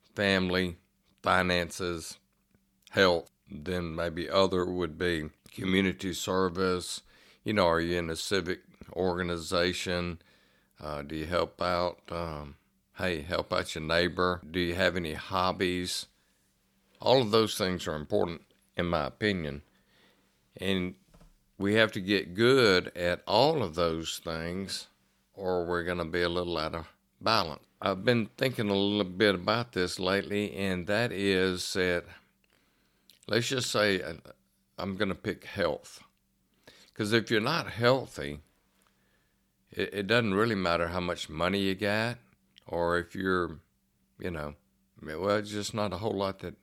family, finances, health, then maybe other would be community service. You know, are you in a civic organization? Uh, do you help out? Um, Hey, help out your neighbor. Do you have any hobbies? All of those things are important, in my opinion, and we have to get good at all of those things, or we're going to be a little out of balance. I've been thinking a little bit about this lately, and that is that. Let's just say I'm going to pick health, because if you're not healthy, it, it doesn't really matter how much money you got. Or if you're, you know, well, it's just not a whole lot that,